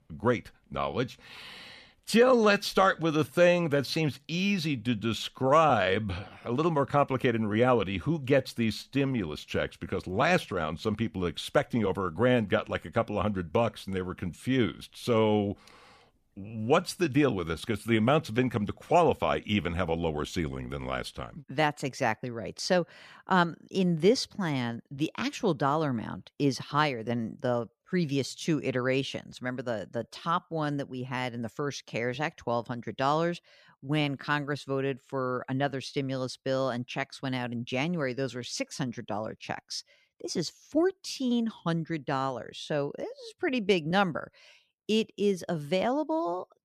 great knowledge. Jill, let's start with a thing that seems easy to describe, a little more complicated in reality. Who gets these stimulus checks? Because last round, some people expecting over a grand got like a couple of hundred bucks, and they were confused. So what's the deal with this? Because the amounts of income to qualify even have a lower ceiling than last time. That's exactly right. So um, in this plan, the actual dollar amount is higher than the – Previous two iterations. Remember the the top one that we had in the first CARES Act, $1,200. When Congress voted for another stimulus bill and checks went out in January, those were $600 checks. This is $1,400. So this is a pretty big number. It is available